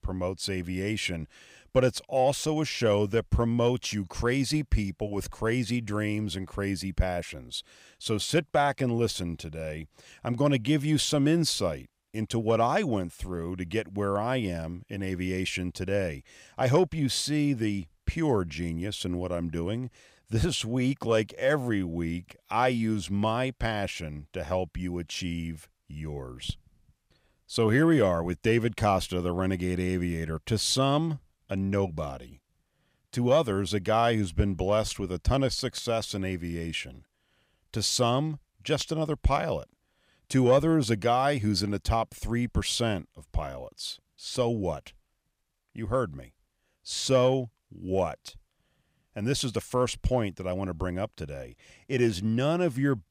promotes aviation, but it's also a show that promotes you crazy people with crazy dreams and crazy passions. So sit back and listen today. I'm going to give you some insight into what I went through to get where I am in aviation today. I hope you see the pure genius in what I'm doing. This week, like every week, I use my passion to help you achieve. Yours. So here we are with David Costa, the renegade aviator. To some, a nobody. To others, a guy who's been blessed with a ton of success in aviation. To some, just another pilot. To others, a guy who's in the top 3% of pilots. So what? You heard me. So what? And this is the first point that I want to bring up today. It is none of your